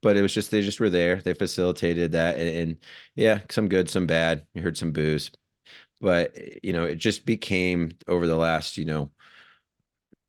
but it was just they just were there they facilitated that and, and yeah some good some bad you heard some booze, but you know it just became over the last you know